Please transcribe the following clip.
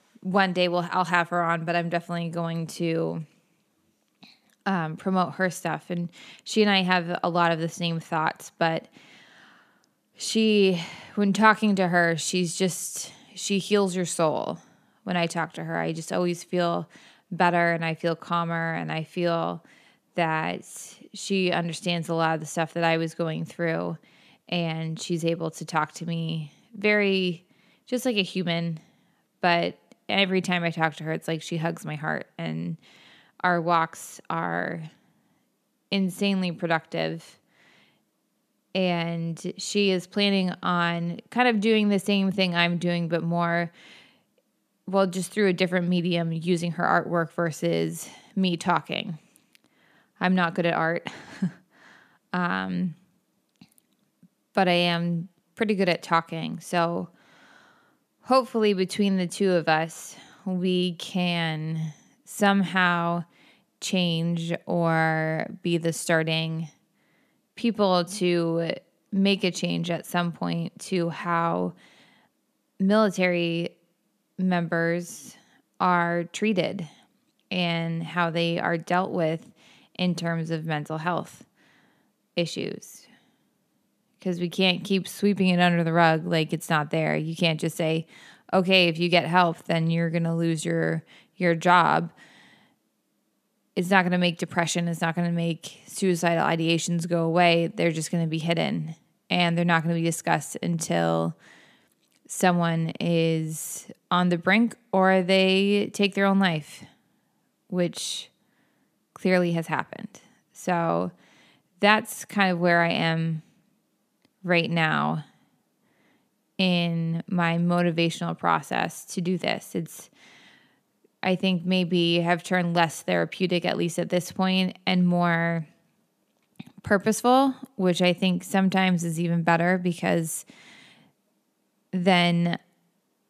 one day we'll I'll have her on but I'm definitely going to um, promote her stuff and she and I have a lot of the same thoughts but she when talking to her she's just she heals your soul when I talk to her I just always feel better and I feel calmer and I feel that she understands a lot of the stuff that I was going through and she's able to talk to me very just like a human but every time I talk to her it's like she hugs my heart and our walks are insanely productive and she is planning on kind of doing the same thing I'm doing but more well just through a different medium using her artwork versus me talking I'm not good at art, um, but I am pretty good at talking. So, hopefully, between the two of us, we can somehow change or be the starting people to make a change at some point to how military members are treated and how they are dealt with in terms of mental health issues cuz we can't keep sweeping it under the rug like it's not there. You can't just say, "Okay, if you get help, then you're going to lose your your job." It's not going to make depression, it's not going to make suicidal ideations go away. They're just going to be hidden and they're not going to be discussed until someone is on the brink or they take their own life, which Clearly has happened. So that's kind of where I am right now in my motivational process to do this. It's, I think, maybe have turned less therapeutic, at least at this point, and more purposeful, which I think sometimes is even better because then.